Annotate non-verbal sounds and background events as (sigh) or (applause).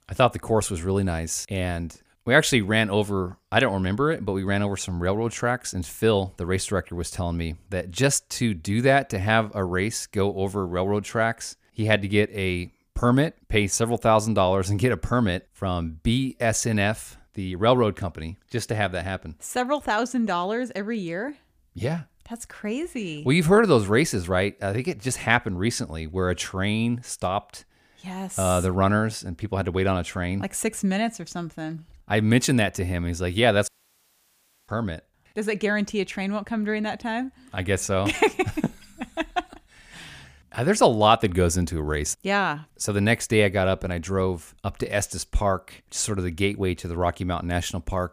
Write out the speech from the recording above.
I thought the course was really nice, and we actually ran over—I don't remember it—but we ran over some railroad tracks. And Phil, the race director, was telling me that just to do that, to have a race go over railroad tracks, he had to get a Permit, pay several thousand dollars, and get a permit from BSNF, the railroad company, just to have that happen. Several thousand dollars every year. Yeah, that's crazy. Well, you've heard of those races, right? I think it just happened recently where a train stopped. Yes. Uh, the runners and people had to wait on a train like six minutes or something. I mentioned that to him. He's like, "Yeah, that's permit." Does that guarantee a train won't come during that time? I guess so. (laughs) There's a lot that goes into a race. Yeah. So the next day, I got up and I drove up to Estes Park, sort of the gateway to the Rocky Mountain National